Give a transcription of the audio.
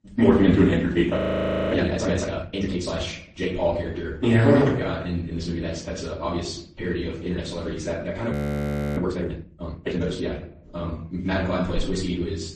morphing into an andrew tate type yeah yeah it's like yeah. a it's like a andrew tate slash jake paul character yeah that we've got in in this movie that's that's a obvious parody of internet celebrities that that kind of works better than um, I than most, yeah. Um, Madeline Clyde plays Whiskey, who is